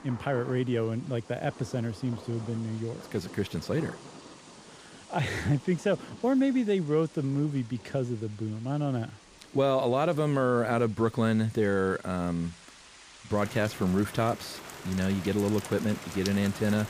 in pirate radio, and like the epicenter seems to have been New York. It's because of Christian Slater, I think so. Or maybe they wrote the movie because of the boom. I don't know. Well, a lot of them are out of Brooklyn. They're um, broadcast from rooftops. You know, you get a little equipment, you get an antenna,